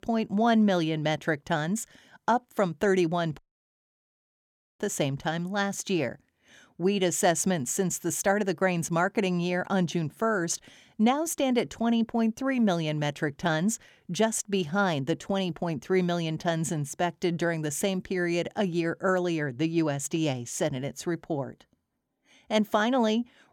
point one million metric tons, up from thirty one point at the same time last year. Wheat assessments since the start of the grain's marketing year on june first now stand at twenty point three million metric tons, just behind the twenty point three million tons inspected during the same period a year earlier, the USDA said in its report. And finally,